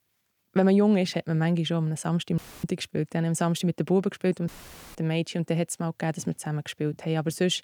wenn man jung ist, hat man manchmal schon am Samstag und Sonntag gespielt. Dann haben wir haben am Samstag mit dem Buben gespielt und am dem Mädchen. Und dann hat es mal gern, dass wir zusammen gespielt haben. Aber sonst